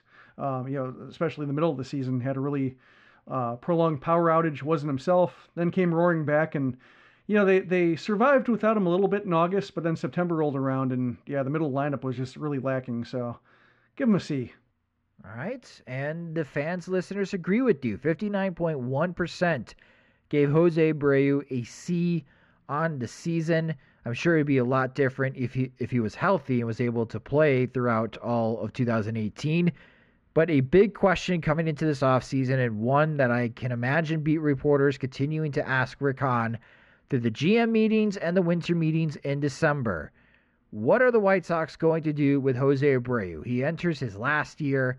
um, you know, especially in the middle of the season, had a really uh, prolonged power outage, wasn't himself, then came roaring back, and, you know, they, they survived without him a little bit in August, but then September rolled around, and, yeah, the middle the lineup was just really lacking, so give him a C. All right, and the fans listeners agree with you. 59.1% gave Jose Breu a C on the season. I'm sure it'd be a lot different if he if he was healthy and was able to play throughout all of 2018. But a big question coming into this offseason and one that I can imagine beat reporters continuing to ask Ricon through the GM meetings and the winter meetings in December. What are the White Sox going to do with Jose Abreu? He enters his last year